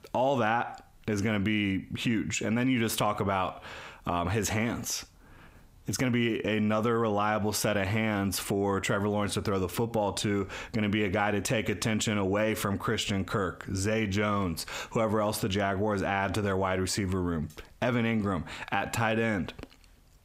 all that is going to be huge and then you just talk about um, his hands it's going to be another reliable set of hands for Trevor Lawrence to throw the football to going to be a guy to take attention away from Christian Kirk Zay Jones whoever else the Jaguars add to their wide receiver room Evan Ingram at tight end